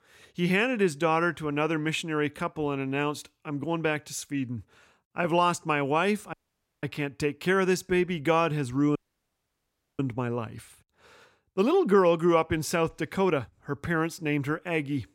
he handed his daughter to another missionary couple and announced i'm going back to sweden. I've lost my wife. I can't take care of this baby. God has ruined my life. The little girl grew up in South Dakota. Her parents named her Aggie.